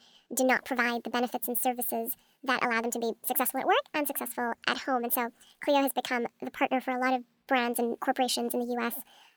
do not provide the benefits and services that allow them to be successful at work and successful at home. And so, Clio has become the partner for a lot of brands and corporations in the US